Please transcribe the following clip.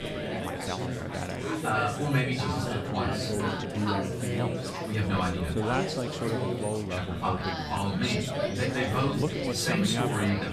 on my calendar that I I'm not going to do anything else, right? So that's like sort of a low level coping ahead. It's just looking what's coming up